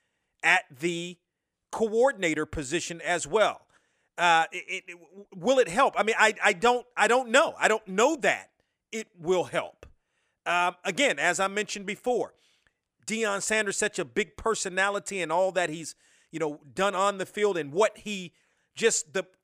at the coordinator position as well. Uh, it, it, it, will it help? I mean, I I don't I don't know I don't know that it will help. Uh, again, as I mentioned before, Deion Sanders such a big personality and all that he's you know done on the field and what he just